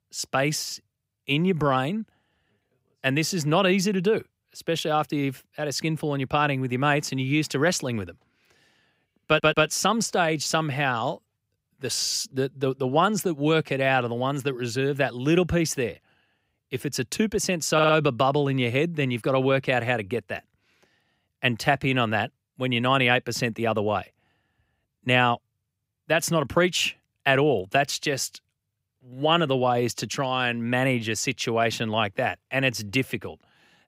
1%, 2% space in your brain. And this is not easy to do, especially after you've had a skin skinful and you're partying with your mates and you're used to wrestling with them. But some stage, somehow, the, the, the ones that work it out are the ones that reserve that little piece there. If it's a 2% sober bubble in your head, then you've got to work out how to get that and tap in on that when you're 98% the other way. Now, that's not a preach at all. That's just one of the ways to try and manage a situation like that. And it's difficult.